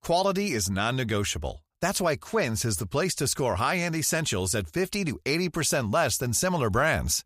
quality is non-negotiable. That's why Quince is the place to score high-end essentials at 50 to 80% less than similar brands.